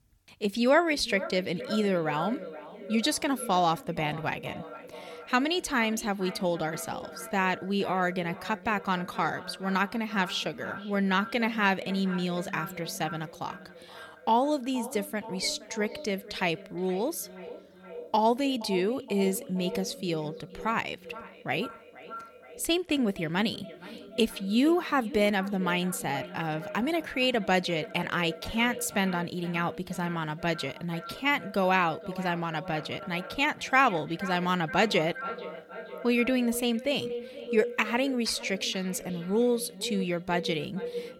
If you are restrictive in either realm, you're just gonna fall off the bandwagon. How many times have we told ourselves that we are gonna cut back on carbs, we're not gonna have sugar, we're not gonna have any meals after seven o'clock? All of these different restrictive type rules, all they do is make us feel deprived, right? Same thing with your money. If you have been of the mindset of, I'm going to create a budget and I can't spend on eating out because I'm on a budget, and I can't go out because I'm on a budget, and I can't travel because I'm on a budget, well, you're doing the same thing. You're adding restrictions and rules to your budgeting